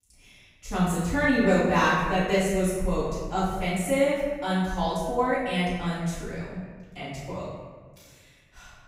Trump's attorney wrote back that this was, quote, offensive, uncalled for, and untrue. End quote.